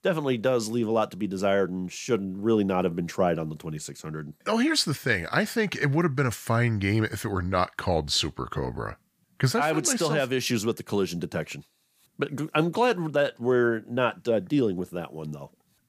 definitely does leave a lot to be desired and shouldn't really not have been tried on the 2600. Oh, here's the thing. I think it would have been a fine game if it were not called Super Cobra. Because I, I would myself... still have issues with the collision detection. But I'm glad that we're not uh, dealing with that one, though.